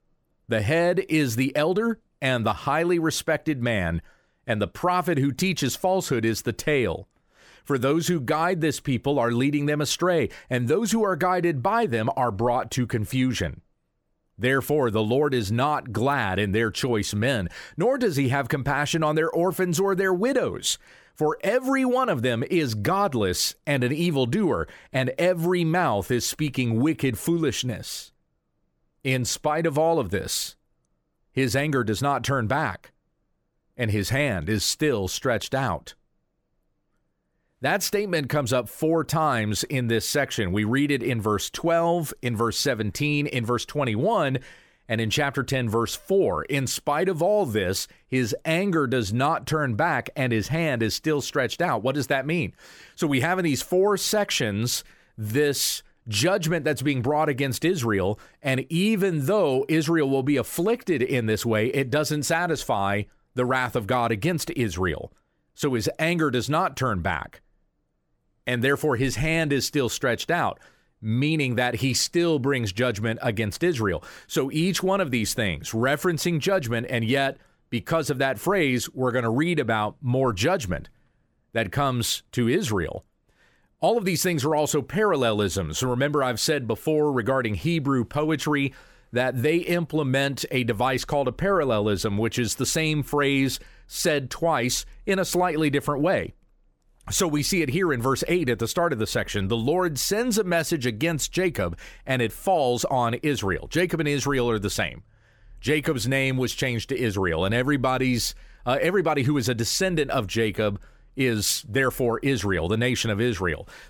The head is the elder and the highly respected man and the prophet who teaches falsehood is the tail for those who guide this people are leading them astray and those who are guided by them are brought to confusion therefore the lord is not glad in their choice men nor does he have compassion on their orphans or their widows for every one of them is godless and an evil doer and every mouth is speaking wicked foolishness in spite of all of this his anger does not turn back and his hand is still stretched out. That statement comes up four times in this section. We read it in verse 12, in verse 17, in verse 21, and in chapter 10, verse 4. In spite of all this, his anger does not turn back and his hand is still stretched out. What does that mean? So we have in these four sections this judgment that's being brought against Israel. And even though Israel will be afflicted in this way, it doesn't satisfy. The wrath of God against Israel. So his anger does not turn back, and therefore his hand is still stretched out, meaning that he still brings judgment against Israel. So each one of these things referencing judgment, and yet because of that phrase, we're going to read about more judgment that comes to Israel. All of these things are also parallelisms. Remember, I've said before regarding Hebrew poetry that they implement a device called a parallelism which is the same phrase said twice in a slightly different way so we see it here in verse 8 at the start of the section the lord sends a message against jacob and it falls on israel jacob and israel are the same jacob's name was changed to israel and everybody's uh, everybody who is a descendant of jacob is therefore israel the nation of israel